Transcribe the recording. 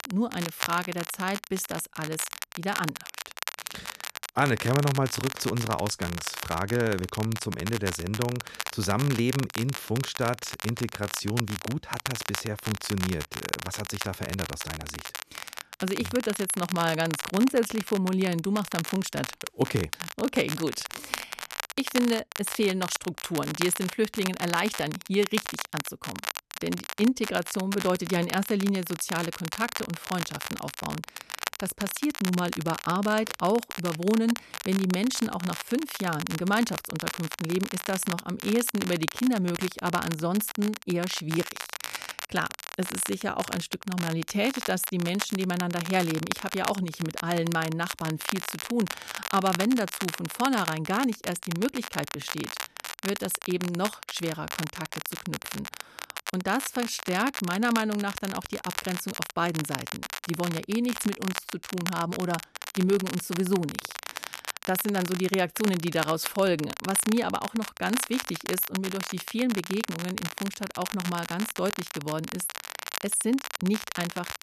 nur eine Frage der Zeit, bis das alles wieder anläuft. Anne, kehren wir noch mal zurück zu unserer Ausgangsfrage. Wir kommen zum Ende der Sendung, Zusammenleben in Pfungstadt, Integration, wie gut hat das bisher funktioniert? Was hat sich da verändert aus deiner Sicht? Also, ich würde das jetzt noch mal ganz grundsätzlich formulieren. Du machst am Pfungstadt. Okay. Okay, gut. Ich finde, es fehlen noch Strukturen, die es den Flüchtlingen erleichtern, hier richtig anzukommen. Denn die Integration bedeutet ja in erster Linie soziale Kontakte und Freundschaften aufbauen. Das passiert nun mal über Arbeit, auch über Wohnen. Wenn die Menschen auch nach fünf Jahren in Gemeinschaftsunterkünften leben, ist das noch am ehesten über die Kinder möglich, aber ansonsten eher schwierig. Klar. Es ist sicher auch ein Stück Normalität, dass die Menschen nebeneinander herleben. Ich habe ja auch nicht mit allen meinen Nachbarn viel zu tun. Aber wenn dazu von vornherein gar nicht erst die Möglichkeit besteht, wird das eben noch schwerer, Kontakte zu knüpfen. Und das verstärkt meiner Meinung nach dann auch die Abgrenzung auf beiden Seiten. Die wollen ja eh nichts mit uns zu tun haben oder die mögen uns sowieso nicht. Das sind dann so die Reaktionen, die daraus folgen, was mir aber auch noch ganz wichtig ist und mir durch die vielen Begegnungen in Funkstadt auch noch mal ganz deutlich geworden ist, es sind nicht einfach